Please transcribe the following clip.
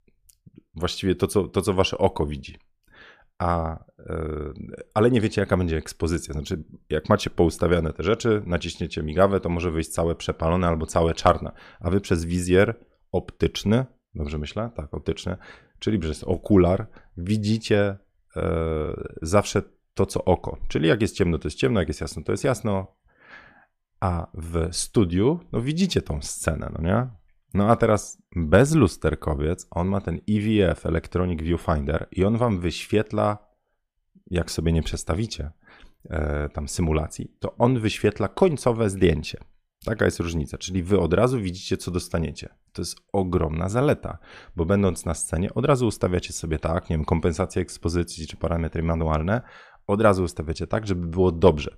właściwie to, co, to, co wasze oko widzi, a, e, ale nie wiecie, jaka będzie ekspozycja. Znaczy, jak macie poustawiane te rzeczy, naciśniecie migawę, to może wyjść całe przepalone albo całe czarne, a wy przez wizjer optyczny, dobrze myślę? Tak, optyczny. Czyli przez okular, widzicie e, zawsze to, co oko. Czyli jak jest ciemno, to jest ciemno, jak jest jasno, to jest jasno. A w studiu no widzicie tą scenę, no nie? No a teraz bez lusterkowiec, on ma ten EVF, Electronic Viewfinder, i on wam wyświetla, jak sobie nie przestawicie e, tam symulacji, to on wyświetla końcowe zdjęcie. Taka jest różnica, czyli wy od razu widzicie, co dostaniecie. To jest ogromna zaleta, bo będąc na scenie, od razu ustawiacie sobie tak, nie wiem, kompensację ekspozycji czy parametry manualne, od razu ustawiacie tak, żeby było dobrze.